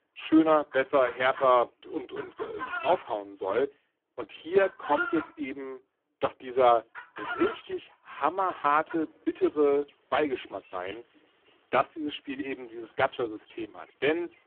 schöner, besser, härter und, und äh, draufhauen soll. Und hier kommt jetzt eben doch dieser richtig hammerharte, bittere Beigeschmack rein, dass dieses Spiel eben dieses Gacha-System hat. Denn